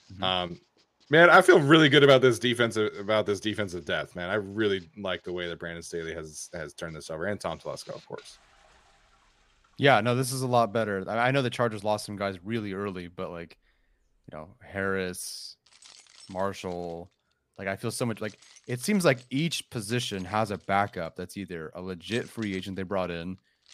um, man i feel really good about this defensive about this defensive death man i really like the way that brandon staley has has turned this over and tom tolesco of course yeah no this is a lot better i know the chargers lost some guys really early but like you know harris marshall like i feel so much like it seems like each position has a backup that's either a legit free agent they brought in